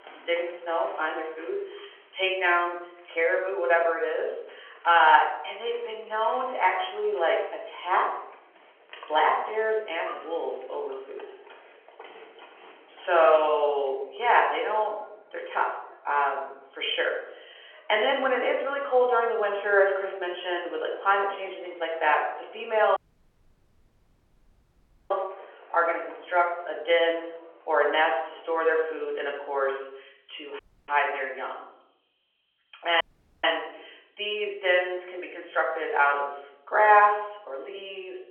dig in the snow, find their food, take down caribou, whatever it is. Uh, and they've been known to actually like attack black bears and wolves over food. So yeah, they don't they're tough um, for sure. And then when it is really cold during the winter, as Chris mentioned, with like climate change and things like that, the females, are going to construct a den or a nest to store their food and, of course, to hide their young. And these dens can be constructed out of grass or leaves,